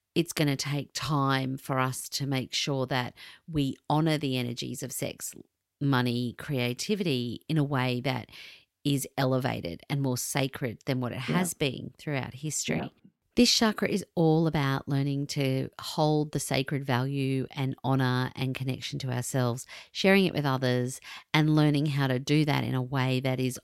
it's going to take time for us to make sure that we honor the energies of sex, money, creativity in a way that is elevated and more sacred than what it has yeah. been throughout history. Yeah. This chakra is all about learning to hold the sacred value and honor and connection to ourselves, sharing it with others, and learning how to do that in a way that is